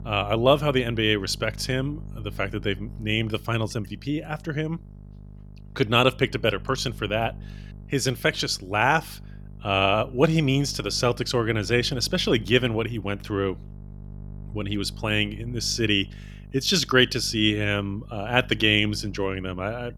uh, i love how the nba respects him the fact that they've named the finals mvp after him could not have picked a better person for that his infectious laugh, uh, what he means to the Celtics organization, especially given what he went through when he was playing in this city, it's just great to see him uh, at the games, enjoying them. I,